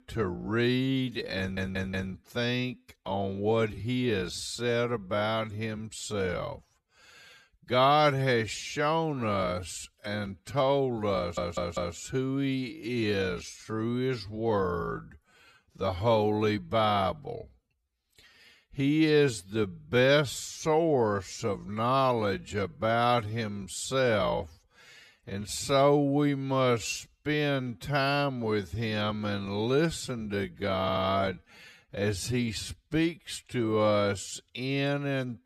to read and think on what he has said about himself god has shown us and told us who he is through his word the holy bible he is the best source of knowledge about Himself, and so we must spend time with Him and listen to God as He speaks to us in and